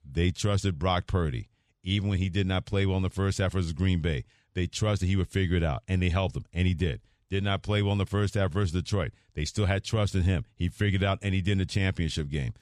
They trusted Brock Purdy. Even when he did not play well in the first half versus Green Bay, they trusted he would figure it out and they helped him and he did. Did not play well in the first half versus Detroit. They still had trust in him. He figured it out and he did in the championship game.